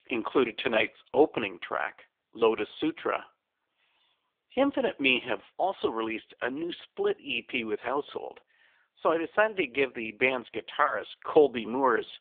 included tonight's opening track, Lotus Sutra. Infinite Me have also released a new split EP with Household, so I decided to give the band's guitarist, Colby Moores,